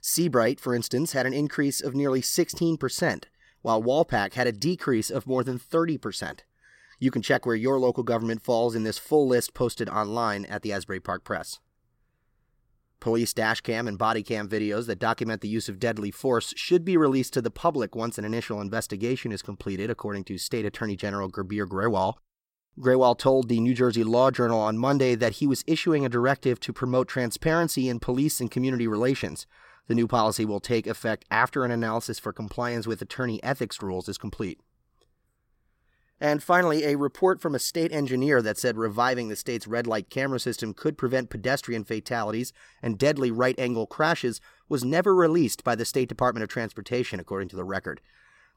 Seabright, for instance, had an increase of nearly 16%, while Walpack had a decrease of more than 30%. You can check where your local government falls in this full list posted online at the Asbury Park Press. Police dashcam and body cam videos that document the use of deadly force should be released to the public once an initial investigation is completed, according to State Attorney General Gurbir Greywall. Graywall told the New Jersey Law Journal on Monday that he was issuing a directive to promote transparency in police and community relations the new policy will take effect after an analysis for compliance with attorney ethics rules is complete and finally a report from a state engineer that said reviving the state's red light camera system could prevent pedestrian fatalities and deadly right-angle crashes was never released by the state department of transportation according to the record